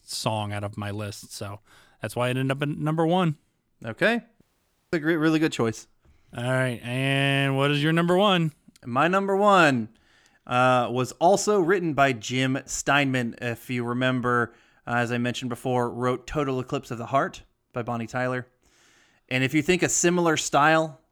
song out of my list. So that's why it ended up at number one. Okay. a great, really good choice. All right. And what is your number one? My number one uh, was also written by Jim Steinman. If you remember, uh, as I mentioned before, wrote Total Eclipse of the Heart by Bonnie Tyler. And if you think a similar style,